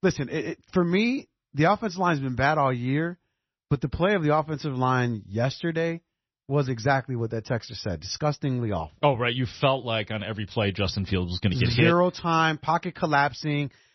Listen, it, it, for me, the offensive line has been bad all year, but the play of the offensive line yesterday was exactly what that texter said—disgustingly awful. Oh, right. You felt like on every play, Justin Fields was going to get Zero hit. Zero time, pocket collapsing.